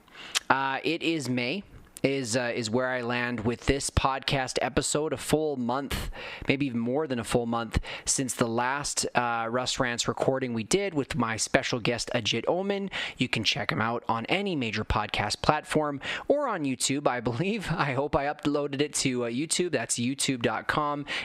Uh, it is May, is, uh, is where I land with this podcast episode—a full month. Maybe even more than a full month since the last uh, Russ Rants recording we did with my special guest, Ajit Oman. You can check him out on any major podcast platform or on YouTube, I believe. I hope I uploaded it to uh, YouTube. That's youtube.com